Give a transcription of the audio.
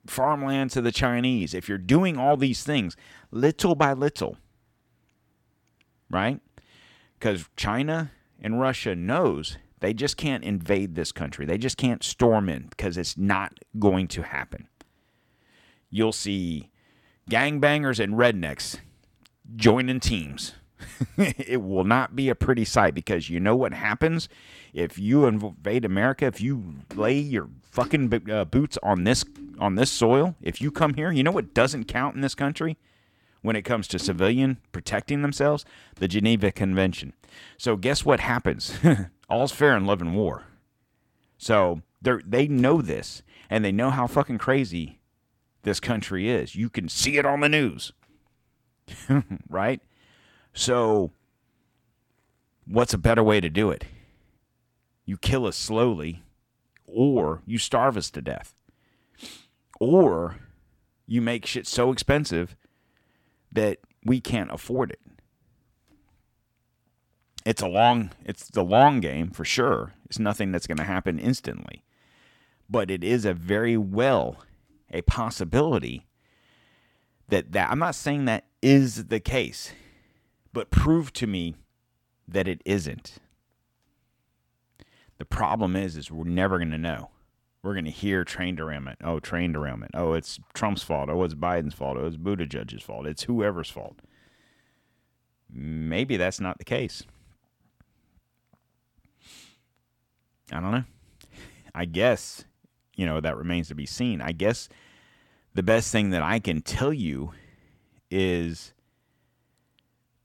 farmland to the Chinese, if you're doing all these things little by little, right? Because China. And Russia knows they just can't invade this country. They just can't storm in because it's not going to happen. You'll see gangbangers and rednecks joining teams. it will not be a pretty sight because you know what happens if you invade America. If you lay your fucking uh, boots on this on this soil, if you come here, you know what doesn't count in this country. When it comes to civilian protecting themselves, the Geneva Convention. So, guess what happens? All's fair in love and war. So, they know this and they know how fucking crazy this country is. You can see it on the news. right? So, what's a better way to do it? You kill us slowly or you starve us to death or you make shit so expensive that we can't afford it it's a long it's the long game for sure it's nothing that's going to happen instantly but it is a very well a possibility that that i'm not saying that is the case but prove to me that it isn't the problem is is we're never going to know we're gonna hear train derailment. Oh, train derailment. Oh, it's Trump's fault. Oh, it's Biden's fault. Oh, it's Buddha judge's fault. It's whoever's fault. Maybe that's not the case. I don't know. I guess, you know, that remains to be seen. I guess the best thing that I can tell you is